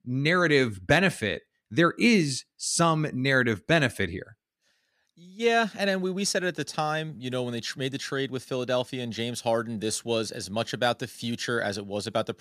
narrative benefit, there is some narrative benefit here. Yeah. And then we, we said it at the time, you know, when they tr- made the trade with Philadelphia and James Harden, this was as much about the future as it was about the